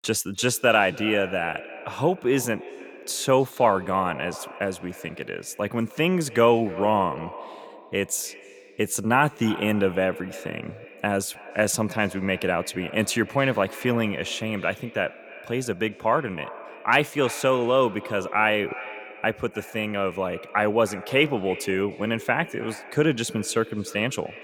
just just that idea that hope isn't so far gone as as we think it is like when things go wrong it's it's not the end of everything as as sometimes we make it out to be and to your point of like feeling ashamed i think that plays a big part in it i feel so low because i i put the thing of like i wasn't capable to when in fact it was could have just been circumstantial